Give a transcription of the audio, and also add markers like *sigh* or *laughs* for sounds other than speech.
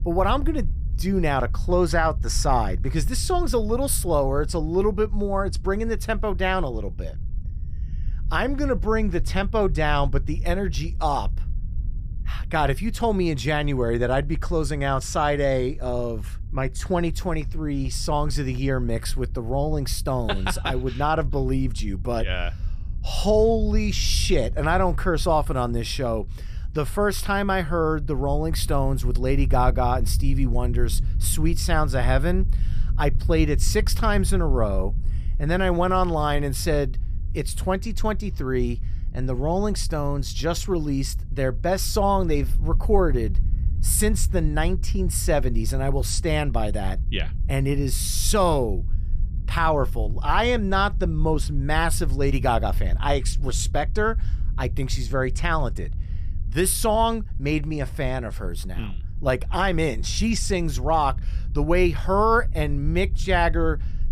but what I'm gonna do now to close out the side, because this song's a little slower, it's a little bit more, it's bringing the tempo down a little bit. I'm gonna bring the tempo down, but the energy up. God, if you told me in January that I'd be closing out side A of my 2023 Songs of the Year mix with the Rolling Stones, *laughs* I would not have believed you. But yeah. holy shit, and I don't curse often on this show. The first time I heard The Rolling Stones with Lady Gaga and Stevie Wonder's Sweet Sounds of Heaven, I played it 6 times in a row, and then I went online and said, "It's 2023 and The Rolling Stones just released their best song they've recorded since the 1970s," and I will stand by that. Yeah. And it is so powerful. I am not the most massive Lady Gaga fan. I respect her. I think she's very talented. This song made me a fan of hers now. Mm. Like I'm in. She sings rock. The way her and Mick Jagger